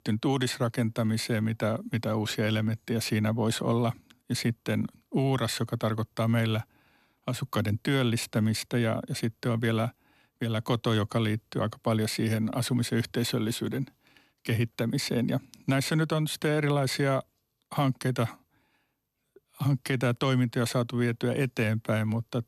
uudisrakentamiseen, mitä, mitä uusia elementtejä siinä voisi olla. Ja sitten uuras, joka tarkoittaa meillä asukkaiden työllistämistä ja, ja sitten on vielä, vielä, koto, joka liittyy aika paljon siihen asumisen yhteisöllisyyden kehittämiseen. Ja näissä nyt on sitten erilaisia hankkeita Hankkeita ja toimintoja on saatu vietyä eteenpäin, mutta